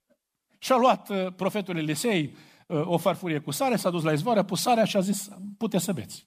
Și-a luat uh, profetul Elisei uh, o farfurie cu sare, s-a dus la izvoare, a pus sarea și a zis, puteți să beți.